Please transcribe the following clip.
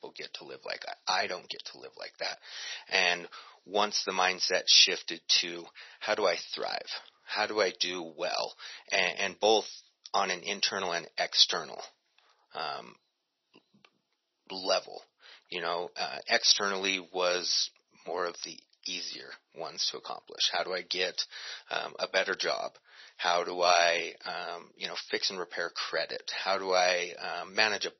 get to live like that. i don't get to live like that and once the mindset shifted to how do i thrive how do i do well and, and both on an internal and external um, b- level you know uh, externally was more of the easier ones to accomplish how do i get um, a better job how do i um, you know fix and repair credit how do i uh, manage a